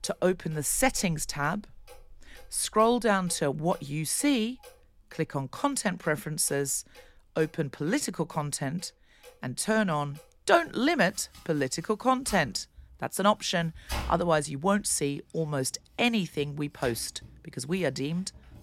to open the settings tab, scroll down to what you see. Click on content preferences, open political content, and turn on don't limit political content. That's an option. Otherwise, you won't see almost anything we post because we are deemed